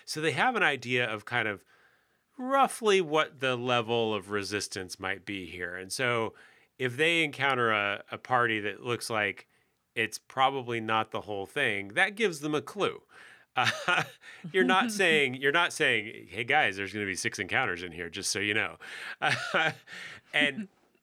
so they have an idea of kind of roughly what the level of resistance might be here and so if they encounter a, a party that looks like it's probably not the whole thing that gives them a clue uh, you're not saying you're not saying hey guys there's going to be six encounters in here just so you know uh, and